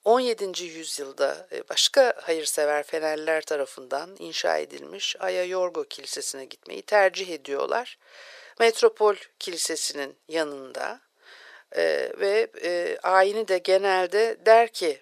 17. yüzyılda başka hayırsever feneller tarafından inşa edilmiş aya Yorgo Kilisesi'ne gitmeyi tercih ediyorlar. Metropol Kilisesi'nin yanında. Ee, ve e, aynı de genelde der ki